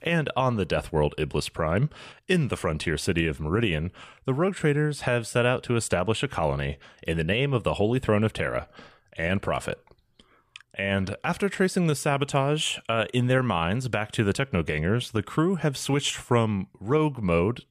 and on the death world iblis prime in the frontier city of meridian the rogue traders have set out to establish a colony in the name of the holy throne of terra and profit and after tracing the sabotage uh, in their minds back to the techno-gangers the crew have switched from rogue mode